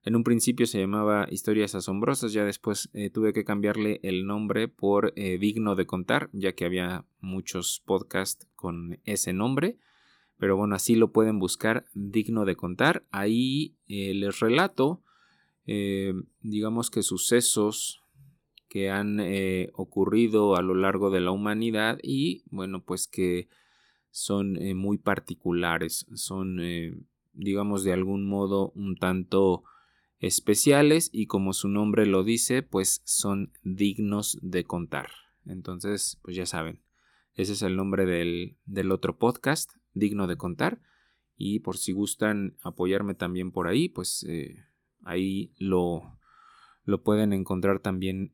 en un principio se llamaba Historias Asombrosas, ya después eh, tuve que cambiarle el nombre por eh, Digno de Contar, ya que había muchos podcasts con ese nombre. Pero bueno, así lo pueden buscar, Digno de Contar. Ahí eh, les relato, eh, digamos que sucesos que han eh, ocurrido a lo largo de la humanidad y bueno, pues que son eh, muy particulares, son, eh, digamos, de algún modo un tanto especiales y como su nombre lo dice pues son dignos de contar entonces pues ya saben ese es el nombre del, del otro podcast digno de contar y por si gustan apoyarme también por ahí pues eh, ahí lo, lo pueden encontrar también